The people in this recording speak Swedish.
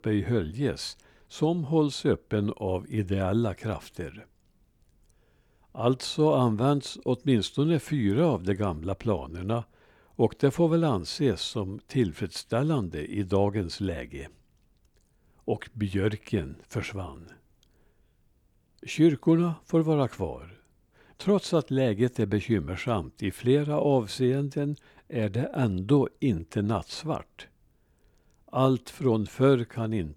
i Höljes som hålls öppen av ideella krafter. Alltså används åtminstone fyra av de gamla planerna och det får väl anses som tillfredsställande i dagens läge. Och björken försvann. Kyrkorna får vara kvar, trots att läget är bekymmersamt i flera avseenden är det ändå inte svart. Allt från förr kan